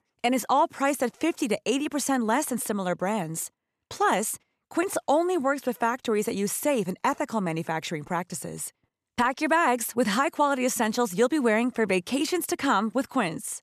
And it's all priced at 50 to 80% less than similar brands. Plus, Quince only works with factories that use safe and ethical manufacturing practices. Pack your bags with high-quality essentials you'll be wearing for vacations to come with Quince.